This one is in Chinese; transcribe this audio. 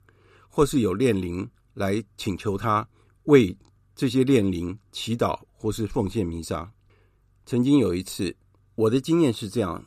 ，或是有恋灵来请求他为这些恋灵祈祷，或是奉献弥撒。曾经有一次，我的经验是这样